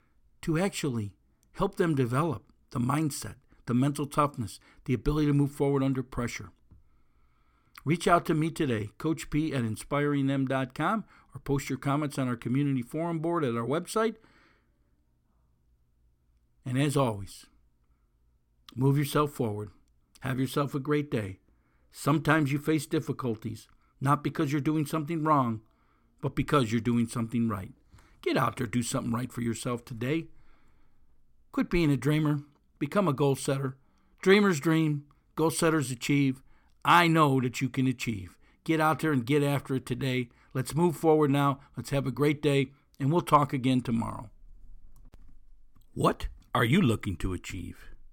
to actually help them develop the mindset, the mental toughness, the ability to move forward under pressure. Reach out to me today, Coach P at inspiringthem.com, or post your comments on our community forum board at our website. And as always, move yourself forward, have yourself a great day. Sometimes you face difficulties, not because you're doing something wrong, but because you're doing something right. Get out there, do something right for yourself today. Quit being a dreamer, become a goal setter. Dreamers dream, goal setters achieve. I know that you can achieve. Get out there and get after it today. Let's move forward now. Let's have a great day, and we'll talk again tomorrow. What are you looking to achieve?